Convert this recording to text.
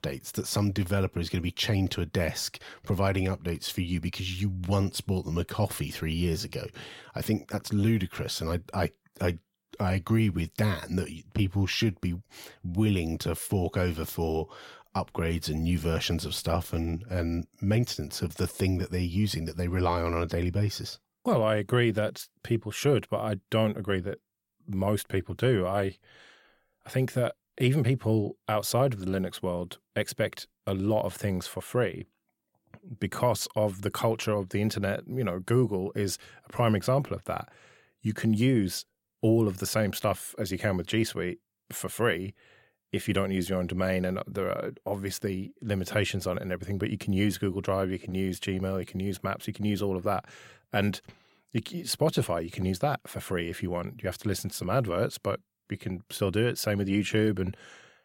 that some developer is going to be chained to a desk providing updates for you because you once bought them a coffee three years ago i think that's ludicrous and I, I i i agree with dan that people should be willing to fork over for upgrades and new versions of stuff and and maintenance of the thing that they're using that they rely on on a daily basis well i agree that people should but i don't agree that most people do. I I think that even people outside of the Linux world expect a lot of things for free because of the culture of the internet. You know, Google is a prime example of that. You can use all of the same stuff as you can with G Suite for free if you don't use your own domain and there are obviously limitations on it and everything, but you can use Google Drive, you can use Gmail, you can use maps, you can use all of that. And Spotify, you can use that for free if you want. You have to listen to some adverts, but you can still do it. Same with YouTube and